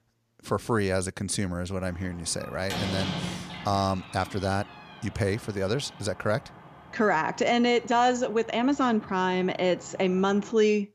For free, as a consumer, is what I'm hearing you say, right? And then um, after that, you pay for the others. Is that correct? Correct. And it does with Amazon Prime, it's a monthly,